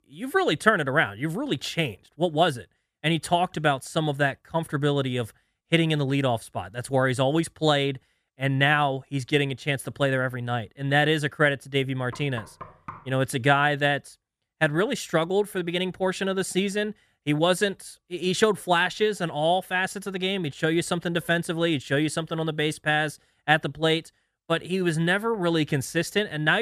you've really turned it around. You've really changed. What was it?" And he talked about some of that comfortability of hitting in the leadoff spot. That's where he's always played, and now he's getting a chance to play there every night. And that is a credit to Davy Martinez. You know, it's a guy that had really struggled for the beginning portion of the season. He wasn't. He showed flashes in all facets of the game. He'd show you something defensively. He'd show you something on the base pass at the plate. But he was never really consistent. And now